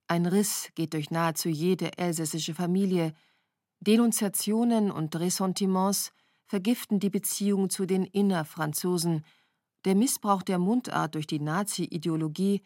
Ein Riss geht durch nahezu jede elsässische Familie. Denunziationen und Ressentiments vergiften die Beziehung zu den Innerfranzosen. Der Missbrauch der Mundart durch die Nazi-Ideologie